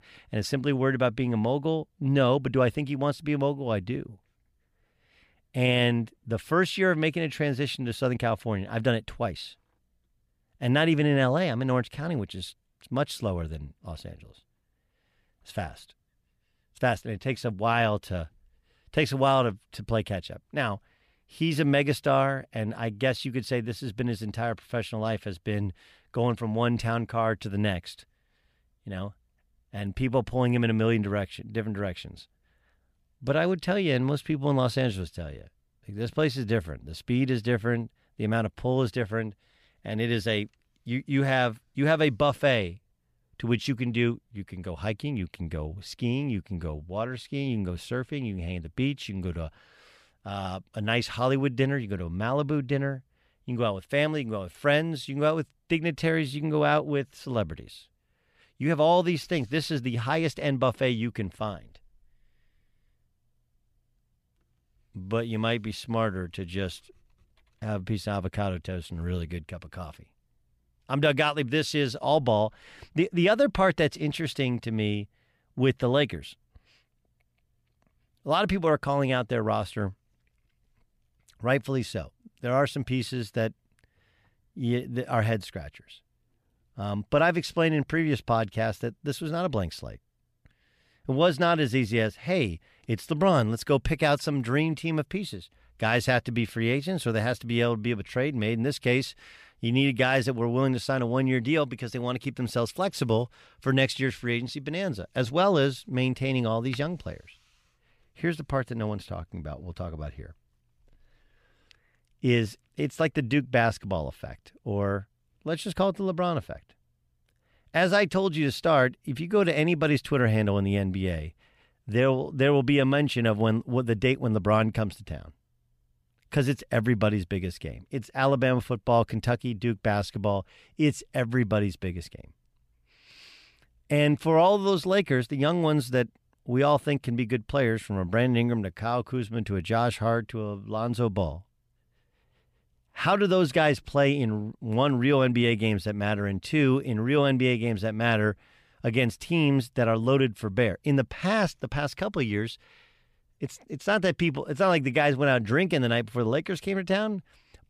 and is simply worried about being a mogul no but do i think he wants to be a mogul i do and the first year of making a transition to southern california i've done it twice and not even in la i'm in orange county which is much slower than los angeles it's fast it's fast and it takes a while to it takes a while to, to play catch up now He's a megastar, and I guess you could say this has been his entire professional life has been going from one town car to the next, you know, and people pulling him in a million direction, different directions. But I would tell you, and most people in Los Angeles tell you, like this place is different. The speed is different. The amount of pull is different, and it is a you you have you have a buffet to which you can do. You can go hiking. You can go skiing. You can go water skiing. You can go surfing. You can hang at the beach. You can go to a, uh, a nice Hollywood dinner. You go to a Malibu dinner. You can go out with family. You can go out with friends. You can go out with dignitaries. You can go out with celebrities. You have all these things. This is the highest end buffet you can find. But you might be smarter to just have a piece of avocado toast and a really good cup of coffee. I'm Doug Gottlieb. This is All Ball. The, the other part that's interesting to me with the Lakers, a lot of people are calling out their roster rightfully so there are some pieces that are head scratchers um, but I've explained in previous podcasts that this was not a blank slate it was not as easy as hey it's LeBron let's go pick out some dream team of pieces guys have to be free agents or they have to be able to be a trade made in this case you needed guys that were willing to sign a one year deal because they want to keep themselves flexible for next year's free agency bonanza as well as maintaining all these young players here's the part that no one's talking about we'll talk about here is it's like the Duke basketball effect, or let's just call it the LeBron effect. As I told you to start, if you go to anybody's Twitter handle in the NBA, there will, there will be a mention of when what the date when LeBron comes to town because it's everybody's biggest game. It's Alabama football, Kentucky Duke basketball. It's everybody's biggest game. And for all of those Lakers, the young ones that we all think can be good players, from a Brandon Ingram to Kyle Kuzman to a Josh Hart to a Lonzo Ball how do those guys play in one real NBA games that matter and two in real NBA games that matter against teams that are loaded for bear in the past the past couple of years it's it's not that people it's not like the guys went out drinking the night before the lakers came to town